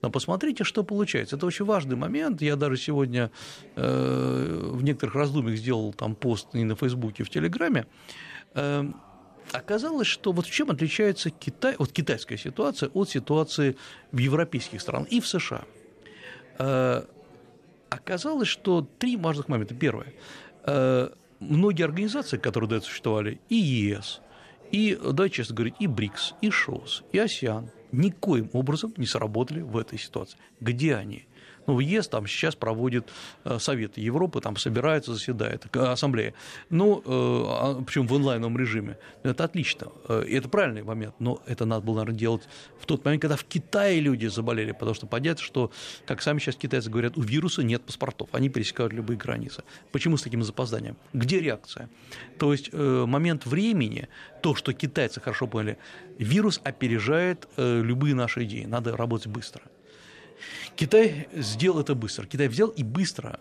Но посмотрите, что получается. Это очень важный момент. Я даже сегодня в некоторых раздумьях сделал там пост и на Фейсбуке, и в Телеграме. Оказалось, что вот в чем отличается Китай, вот китайская ситуация от ситуации в европейских странах и в США оказалось, что три важных момента. Первое. Многие организации, которые до этого существовали, и ЕС, и, да, честно говорить, и БРИКС, и ШОС, и АСИАН, никоим образом не сработали в этой ситуации. Где они? Ну, в ЕС там сейчас проводит Совет Европы, там собирается, заседает Ассамблея. Ну, причем в онлайном режиме. Это отлично. И это правильный момент, но это надо было, наверное, делать в тот момент, когда в Китае люди заболели, потому что понятно, что, как сами сейчас китайцы говорят, у вируса нет паспортов, они пересекают любые границы. Почему с таким запозданием? Где реакция? То есть, момент времени, то, что китайцы хорошо поняли, вирус опережает любые наши идеи, надо работать быстро. Китай сделал это быстро. Китай взял и быстро,